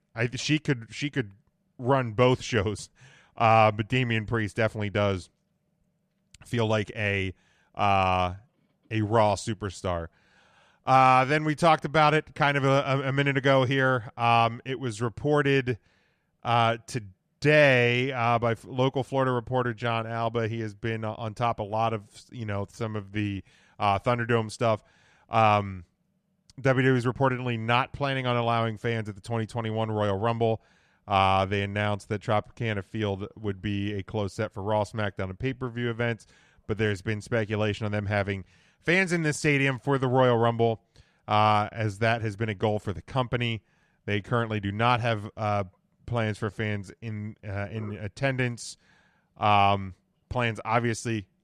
I she could she could run both shows, uh, but Damian Priest definitely does. Feel like a uh, a raw superstar. Uh, then we talked about it kind of a, a minute ago here. Um, it was reported uh, today uh, by f- local Florida reporter John Alba. He has been on top a lot of you know some of the uh, Thunderdome stuff. Um, WWE is reportedly not planning on allowing fans at the 2021 Royal Rumble. Uh, they announced that Tropicana Field would be a close set for Raw, SmackDown, and pay per view events. But there's been speculation on them having fans in the stadium for the Royal Rumble, uh, as that has been a goal for the company. They currently do not have uh, plans for fans in uh, in attendance. Um, plans obviously